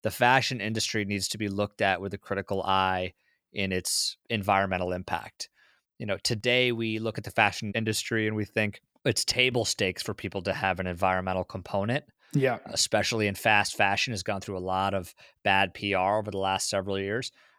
the fashion industry needs to be looked at with a critical eye in its environmental impact. You know, today we look at the fashion industry and we think it's table stakes for people to have an environmental component. Yeah. Especially in fast fashion, has gone through a lot of bad PR over the last several years.